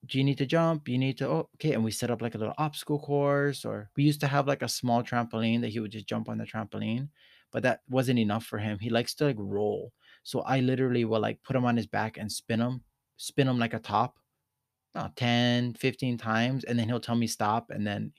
do you need to jump you need to oh, okay and we set up like a little obstacle course or we used to have like a small trampoline that he would just jump on the trampoline but that wasn't enough for him he likes to like roll so i literally will like put him on his back and spin him spin him like a top not 10 15 times and then he'll tell me stop and then